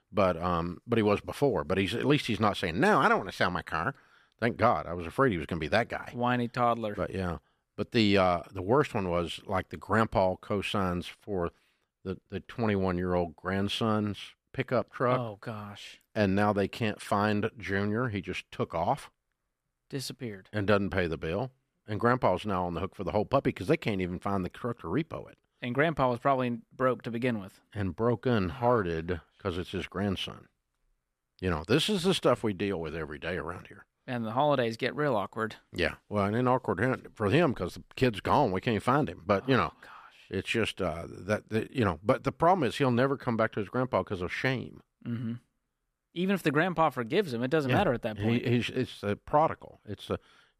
but um, but he was before. But he's at least he's not saying, "No, I don't want to sell my car." Thank God. I was afraid he was gonna be that guy, whiny toddler. But yeah. But the uh, the worst one was like the grandpa co cosigns for the twenty one year old grandson's pickup truck. Oh gosh! And now they can't find Junior. He just took off, disappeared, and doesn't pay the bill. And Grandpa's now on the hook for the whole puppy because they can't even find the truck to repo it. And Grandpa was probably broke to begin with, and broken hearted because oh. it's his grandson. You know, this is the stuff we deal with every day around here. And the holidays get real awkward. Yeah, well, I and mean, then awkward for him because the kid's gone. We can't find him, but oh, you know. Gosh. It's just uh, that, that, you know, but the problem is he'll never come back to his grandpa because of shame. Mm-hmm. Even if the grandpa forgives him, it doesn't yeah. matter at that point. He, he's, it's a prodigal. It's a,